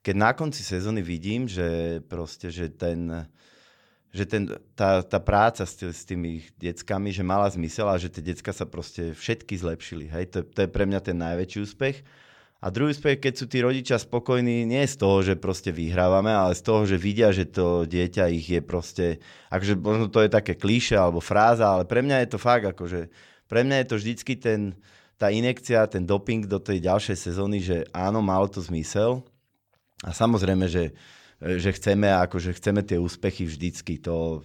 keď na konci sezóny vidím, že, proste, že ten, že ten, tá, tá, práca s, tými deckami, že mala zmysel a že tie decka sa proste všetky zlepšili. Hej? To, je, to je pre mňa ten najväčší úspech. A druhý úspech, keď sú tí rodičia spokojní, nie z toho, že proste vyhrávame, ale z toho, že vidia, že to dieťa ich je proste, akože možno to je také klíše alebo fráza, ale pre mňa je to fakt, akože pre mňa je to vždycky ten, tá inekcia, ten doping do tej ďalšej sezóny, že áno, malo to zmysel. A samozrejme, že že chceme, akože chceme tie úspechy vždycky. To,